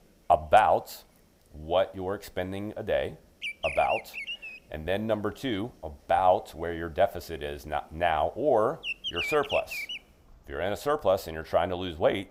about what you're expending a day about, and then number two, about where your deficit is now or your surplus. If you're in a surplus and you're trying to lose weight,